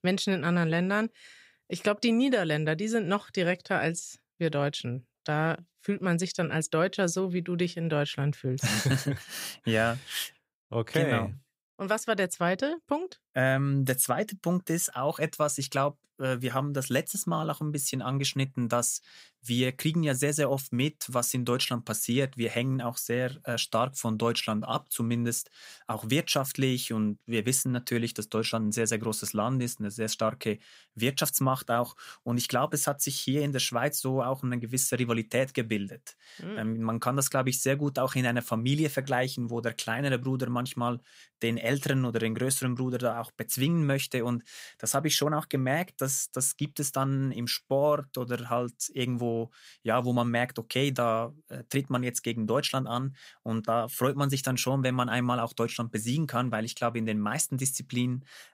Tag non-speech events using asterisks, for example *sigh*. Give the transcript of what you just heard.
Menschen in anderen Ländern. Ich glaube, die Niederländer, die sind noch direkter als wir Deutschen. Da fühlt man sich dann als Deutscher so, wie du dich in Deutschland fühlst. *laughs* ja. Okay. Genau. Und was war der zweite Punkt? Ähm, der zweite Punkt ist auch etwas. Ich glaube, äh, wir haben das letztes Mal auch ein bisschen angeschnitten, dass wir kriegen ja sehr, sehr oft mit, was in Deutschland passiert. Wir hängen auch sehr äh, stark von Deutschland ab, zumindest auch wirtschaftlich. Und wir wissen natürlich, dass Deutschland ein sehr, sehr großes Land ist, eine sehr starke Wirtschaftsmacht auch. Und ich glaube, es hat sich hier in der Schweiz so auch eine gewisse Rivalität gebildet. Mhm. Ähm, man kann das, glaube ich, sehr gut auch in einer Familie vergleichen, wo der kleinere Bruder manchmal den älteren oder den größeren Bruder da auch auch bezwingen möchte und das habe ich schon auch gemerkt dass das gibt es dann im Sport oder halt irgendwo ja wo man merkt okay da tritt man jetzt gegen Deutschland an und da freut man sich dann schon wenn man einmal auch Deutschland besiegen kann weil ich glaube in den meisten Disziplinen